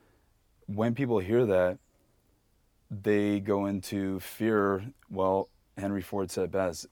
when people hear that they go into fear. Well, Henry Ford said best